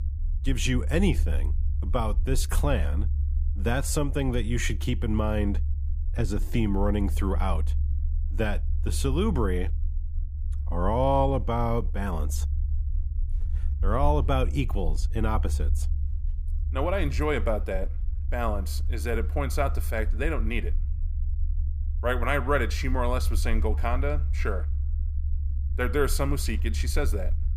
gives you anything about this clan, that's something that you should keep in mind as a theme running throughout that the Salubri are all about balance. They're all about equals and opposites. Now what I enjoy about that balance is that it points out the fact that they don't need it. Right, when I read it, she more or less was saying Golconda, sure. There, there are some who seek it, she says that.